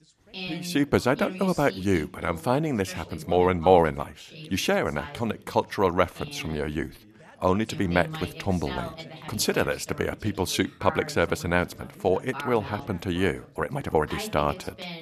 P supers, I don't know about you, but I'm finding this happens more and more in life. You share an iconic cultural reference from your youth only to be met with tumbleweed. Consider this to be a People Soup public service announcement for it will happen to you or it might have already started.